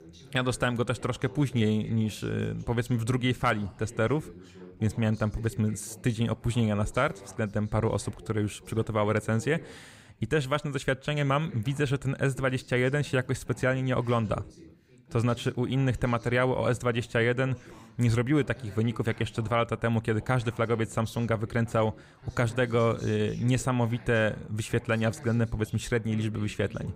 Ja dostałem go też troszkę później niż powiedzmy w drugiej fali testerów, więc miałem tam powiedzmy z tydzień opóźnienia na start względem paru osób, które już przygotowały recenzję. I też ważne doświadczenie mam, widzę, że ten S21 się jakoś specjalnie nie ogląda. To znaczy, u innych te materiały o S21 nie zrobiły takich wyników jak jeszcze dwa lata temu, kiedy każdy flagowiec Samsunga wykręcał u każdego niesamowite wyświetlenia względem powiedzmy średniej liczby wyświetleń.